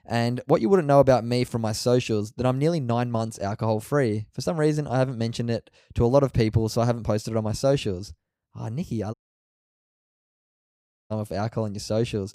and what you wouldn't know about me from my socials that i'm nearly nine months alcohol free for some reason i haven't mentioned it to a lot of people so i haven't posted it on my socials ah oh, nikki i time off alcohol on your socials